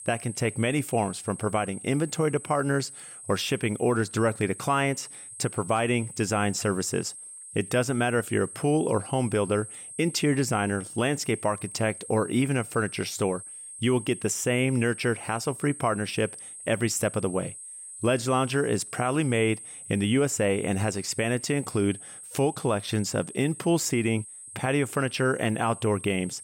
that can take many forms from providing inventory to partners or shipping orders directly to clients to providing design services. It doesn't matter if you're a pool or home builder, interior designer, landscape architect or even a furniture store, you will get the same nurtured, hassle-free partnership every step of the way. Ledge Lounger is proudly made in the USA and has expanded to include full collections of in-pool seating, patio furniture and outdoor games